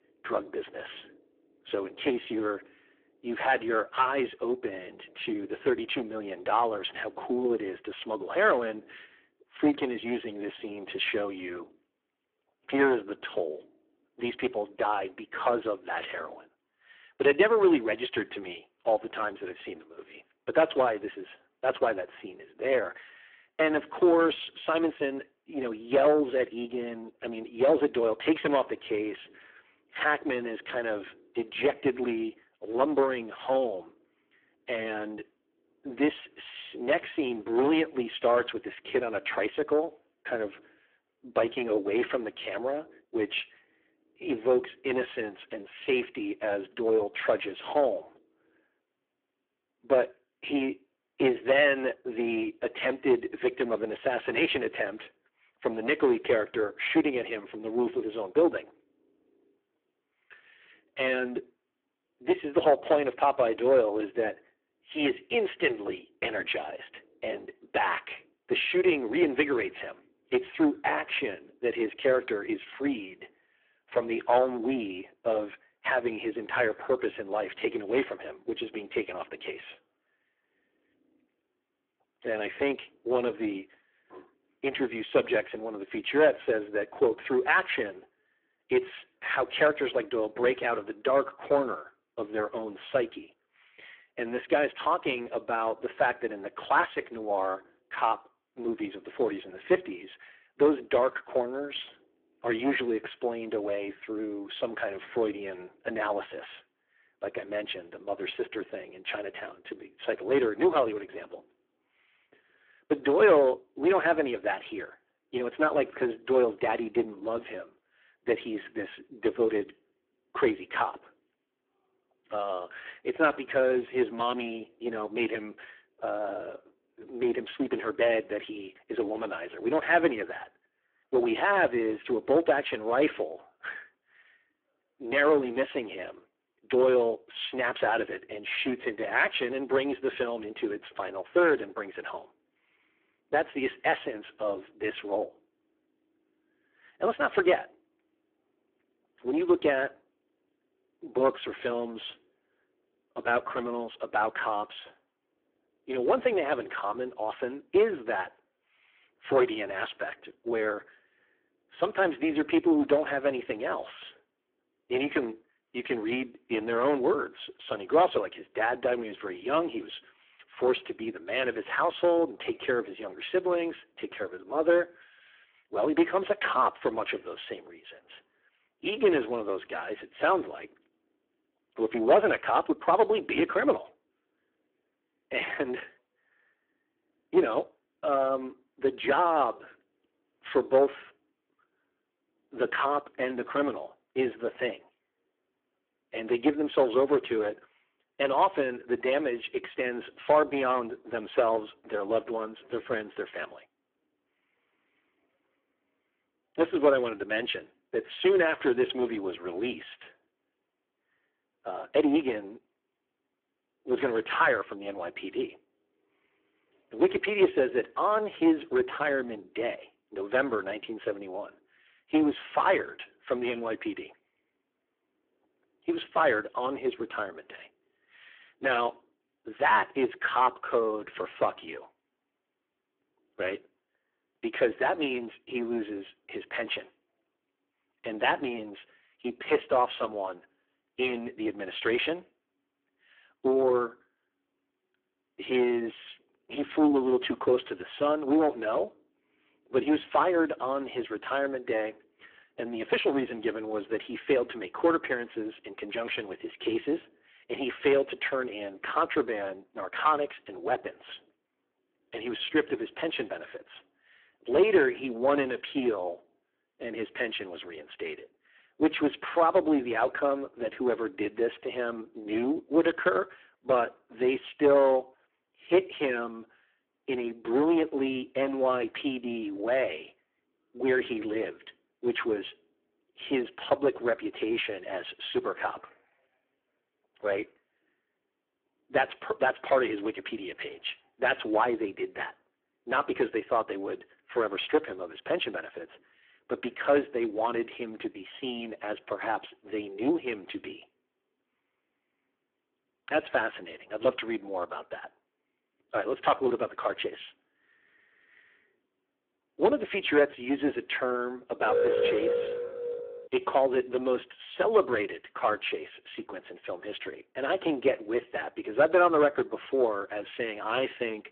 drug business. So in case you're, you've had your eyes opened to the 32 million dollars and how cool it is to smuggle heroin. Friedkin is using this scene to show you here is the toll. These people died because of that heroin. But it never really registered to me all the times that I've seen the movie. But that's why this is that's why that scene is there. And of course, Simonson, you know, yells at Egan, I mean yells at Doyle, takes him off the case. Hackman is kind of dejectedly lumbering home and this next scene brilliantly starts with this kid on a tricycle kind of biking away from the camera which evokes innocence and safety as doyle trudges home but he is then the attempted victim of an assassination attempt from the nicoli character shooting at him from the roof of his own building and this is the whole point of popeye doyle is that he is instantly energized and back the shooting reinvigorates him it's through action that his character is freed from the ennui of having his entire purpose in life taken away from him which is being taken off the case and i think one of the interview subjects in one of the featurettes says that quote through action it's how characters like doyle break out of the dark corner of their own psyche. And this guy's talking about the fact that in the classic noir cop movies of the 40s and the 50s, those dark corners are usually explained away through some kind of Freudian analysis. Like I mentioned, the mother sister thing in Chinatown, to be it's like a later New Hollywood example. But Doyle, we don't have any of that here. You know, it's not like because Doyle's daddy didn't love him that he's this devoted, crazy cop. Uh, it 's not because his mommy you know made him uh, made him sleep in her bed that he is a womanizer we don 't have any of that. What we have is through a bolt action rifle narrowly missing him, Doyle snaps out of it and shoots into action and brings the film into its final third and brings it home that 's the essence of this role and let 's not forget when you look at books or films. About criminals, about cops. You know, one thing they have in common often is that Freudian aspect where sometimes these are people who don't have anything else. And you can, you can read in their own words Sonny Grosso, like his dad died when he was very young. He was forced to be the man of his household and take care of his younger siblings, take care of his mother. Well, he becomes a cop for much of those same reasons. Egan is one of those guys, it sounds like. Who, well, if he wasn't a cop, would probably be a criminal. And, you know, um, the job for both the cop and the criminal is the thing. And they give themselves over to it. And often the damage extends far beyond themselves, their loved ones, their friends, their family. This is what I wanted to mention that soon after this movie was released, uh, Eddie Egan was going to retire from the NYPD. And Wikipedia says that on his retirement day, November 1971, he was fired from the NYPD. He was fired on his retirement day. Now, that is cop code for fuck you, right? Because that means he loses his pension. And that means he pissed off someone in the administration or his he flew a little too close to the sun we won't know but he was fired on his retirement day and the official reason given was that he failed to make court appearances in conjunction with his cases and he failed to turn in contraband narcotics and weapons and he was stripped of his pension benefits later he won an appeal and his pension was reinstated which was probably the outcome that whoever did this to him knew would occur, but they still hit him in a brilliantly NYPD way where he lived, which was his public reputation as super cop, right? That's, that's part of his Wikipedia page. That's why they did that, not because they thought they would forever strip him of his pension benefits. But because they wanted him to be seen as perhaps they knew him to be. That's fascinating. I'd love to read more about that. All right, let's talk a little bit about the car chase. One of the featurettes uses a term about this chase, it calls it the most celebrated car chase sequence in film history. And I can get with that because I've been on the record before as saying I think